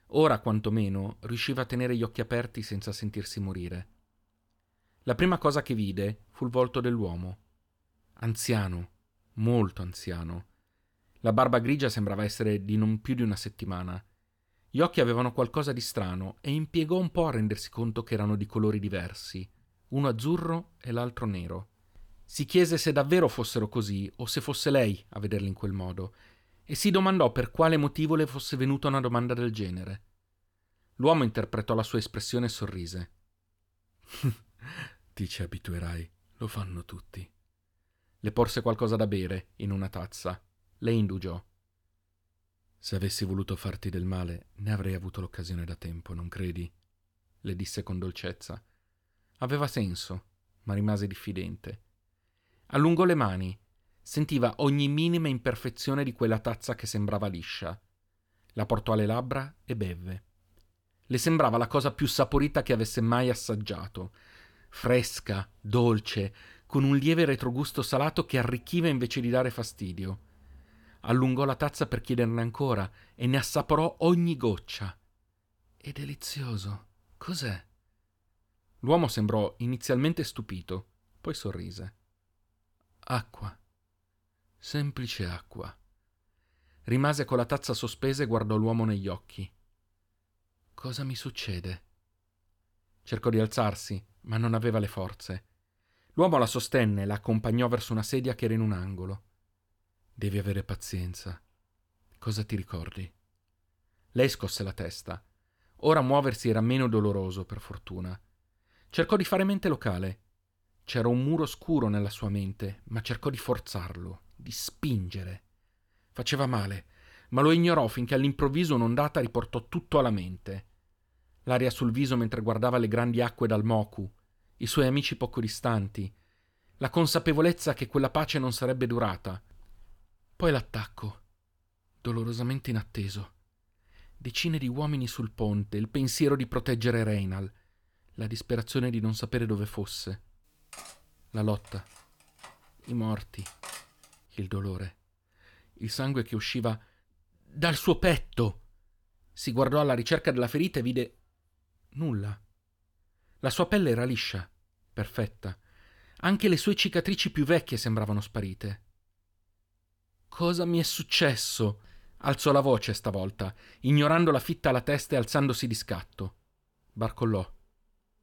Ora quantomeno riusciva a tenere gli occhi aperti senza sentirsi morire. La prima cosa che vide fu il volto dell'uomo. Anziano, molto anziano. La barba grigia sembrava essere di non più di una settimana. Gli occhi avevano qualcosa di strano e impiegò un po' a rendersi conto che erano di colori diversi, uno azzurro e l'altro nero. Si chiese se davvero fossero così o se fosse lei a vederli in quel modo e si domandò per quale motivo le fosse venuta una domanda del genere. L'uomo interpretò la sua espressione e sorrise. Ti ci abituerai, lo fanno tutti. Le porse qualcosa da bere in una tazza. Le indugiò. Se avessi voluto farti del male, ne avrei avuto l'occasione da tempo, non credi? le disse con dolcezza. Aveva senso, ma rimase diffidente. Allungò le mani, sentiva ogni minima imperfezione di quella tazza che sembrava liscia. La portò alle labbra e bevve. Le sembrava la cosa più saporita che avesse mai assaggiato. Fresca, dolce, con un lieve retrogusto salato che arricchiva invece di dare fastidio. Allungò la tazza per chiederne ancora e ne assaporò ogni goccia. È delizioso. Cos'è? L'uomo sembrò inizialmente stupito, poi sorrise. Acqua. Semplice acqua. Rimase con la tazza sospesa e guardò l'uomo negli occhi. Cosa mi succede? Cercò di alzarsi, ma non aveva le forze. L'uomo la sostenne e la accompagnò verso una sedia che era in un angolo. Devi avere pazienza. Cosa ti ricordi? Lei scosse la testa. Ora muoversi era meno doloroso per fortuna. Cercò di fare mente locale. C'era un muro scuro nella sua mente, ma cercò di forzarlo, di spingere. Faceva male, ma lo ignorò finché all'improvviso un'ondata riportò tutto alla mente. L'aria sul viso mentre guardava le grandi acque dal Moku, i suoi amici poco distanti, la consapevolezza che quella pace non sarebbe durata. Poi l'attacco, dolorosamente inatteso. Decine di uomini sul ponte, il pensiero di proteggere Reinal, la disperazione di non sapere dove fosse, la lotta, i morti, il dolore, il sangue che usciva dal suo petto. Si guardò alla ricerca della ferita e vide nulla. La sua pelle era liscia, perfetta. Anche le sue cicatrici più vecchie sembravano sparite. Cosa mi è successo? Alzò la voce stavolta, ignorando la fitta alla testa e alzandosi di scatto. Barcollò.